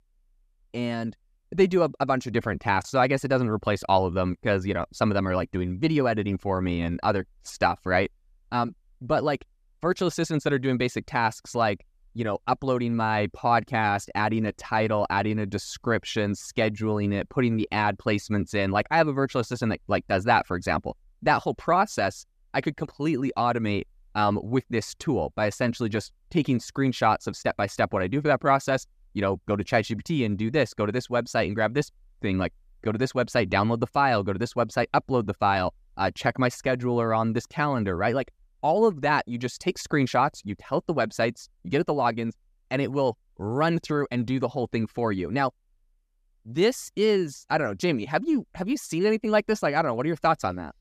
and they do a, a bunch of different tasks. So I guess it doesn't replace all of them because you know some of them are like doing video editing for me and other stuff, right? Um, but like virtual assistants that are doing basic tasks like you know uploading my podcast, adding a title, adding a description, scheduling it, putting the ad placements in like I have a virtual assistant that like does that for example that whole process I could completely automate um, with this tool by essentially just taking screenshots of step by step what I do for that process you know, go to Chai GPT and do this, go to this website and grab this thing like go to this website, download the file, go to this website, upload the file, uh, check my scheduler on this calendar right like all of that, you just take screenshots, you tell it the websites, you get at the logins, and it will run through and do the whole thing for you. Now, this is—I don't know, Jamie. Have you have you seen anything like this? Like, I don't know. What are your thoughts on that?